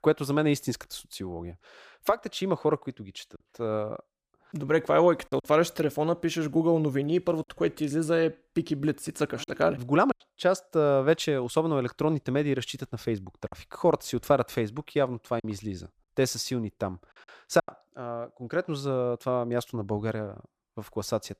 което за мен е истинската социология. Факт е, че има хора, които ги четат. Добре, каква е лойката? Отваряш телефона, пишеш Google новини и първото, което ти излиза е пики блит, си цъкаш, така ли? В голяма част вече, особено електронните медии, разчитат на Facebook трафик. Хората си отварят Facebook и явно това им излиза. Те са силни там. Са, а, конкретно за това място на България в